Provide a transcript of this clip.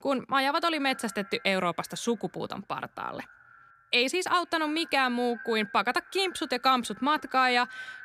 kun majavat oli metsästetty Euroopasta sukupuuton partaalle. Ei siis auttanut mikään muu kuin pakata kimpsut ja kampsut matkaa ja